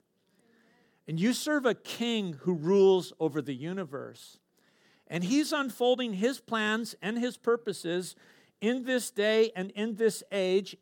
Amen. And you serve a king who rules over the universe. And he's unfolding his plans and his purposes in this day and in this age.